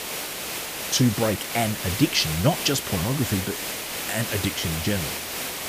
to break an addiction, not just pornography, but an addiction in general.